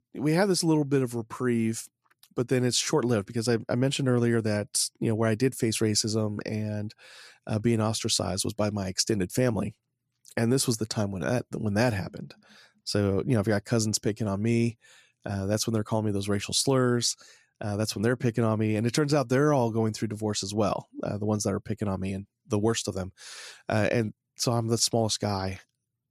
we have this little bit of reprieve, but then it's short-lived because I, I mentioned earlier that you know where I did face racism and uh being ostracized was by my extended family. And this was the time when that when that happened. So, you know, I've got cousins picking on me, uh, that's when they're calling me those racial slurs. Uh, that's when they're picking on me and it turns out they're all going through divorce as well. Uh, the ones that are picking on me and the worst of them. Uh, and so i'm the smallest guy,